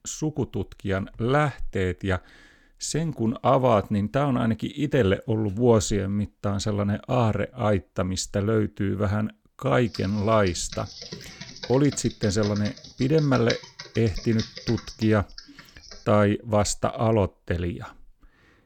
sukututkijan lähteet ja sen kun avaat, niin tämä on ainakin itselle ollut vuosien mittaan sellainen ahreaittamista mistä löytyy vähän kaikenlaista olit sitten sellainen pidemmälle ehtinyt tutkija tai vasta aloittelija.